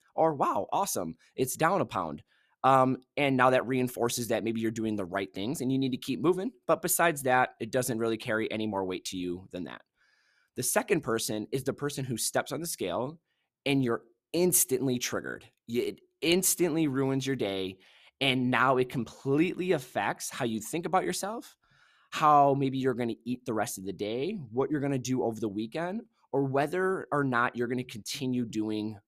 Or, "Wow, awesome. It's down a pound." Um, and now that reinforces that maybe you're doing the right things and you need to keep moving. But besides that, it doesn't really carry any more weight to you than that. The second person is the person who steps on the scale and you're instantly triggered. It instantly ruins your day. And now it completely affects how you think about yourself, how maybe you're going to eat the rest of the day, what you're going to do over the weekend, or whether or not you're going to continue doing